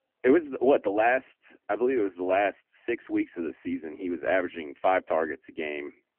it was what the last, I believe it was the last six weeks of the season, he was averaging five targets a game.